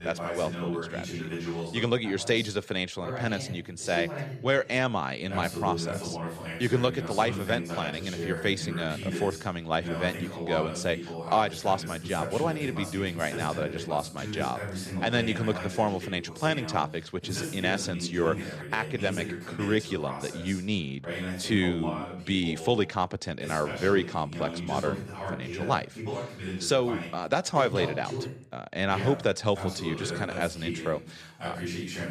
that's my wealth building strategy you can look at your stages of financial independence and you can say where am i in my process you can look at the life event planning. And if you're facing a, a forthcoming life event, you can go and say, Oh, I just lost my job. What do I need to be doing right now that I just lost my job? And then you can look at the formal financial planning topics, which is, in essence, your academic curriculum that you need to be fully competent in our very complex modern financial life. So uh, that's how I've laid it out. Uh, and I hope that's helpful to you, just kind of as an intro. Uh,